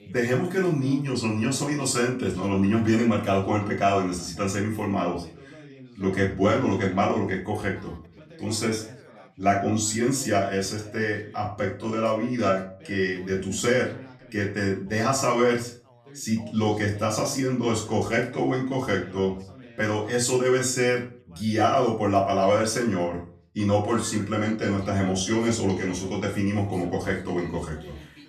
dejemos que los niños los niños son inocentes no los niños vienen marcados con el pecado y necesitan ser informados lo que es bueno lo que es malo lo que es correcto entonces la conciencia es este aspecto de la vida que de tu ser que te deja saber si lo que estás haciendo es correcto o incorrecto pero eso debe ser guiado por la palabra del señor y no por simplemente nuestras emociones o lo que nosotros definimos como correcto o incorrecto